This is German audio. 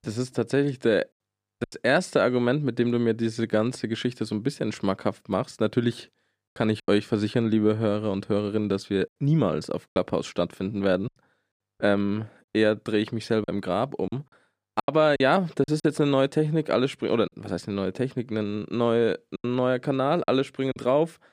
Das ist tatsächlich der. Das erste Argument, mit dem du mir diese ganze Geschichte so ein bisschen schmackhaft machst, natürlich kann ich euch versichern, liebe Hörer und Hörerinnen, dass wir niemals auf Clubhouse stattfinden werden. Ähm, eher drehe ich mich selber im Grab um. Aber ja, das ist jetzt eine neue Technik, alle springen, oder was heißt eine neue Technik? Ein neuer neue Kanal, alle springen drauf,